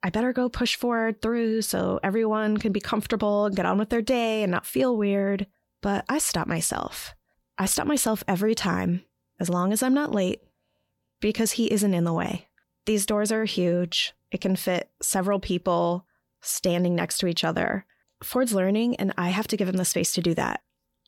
I better go push forward through so everyone can be comfortable and get on with their day and not feel weird. But I stop myself. I stop myself every time, as long as I'm not late, because he isn't in the way. These doors are huge. It can fit several people standing next to each other. Ford's learning, and I have to give him the space to do that.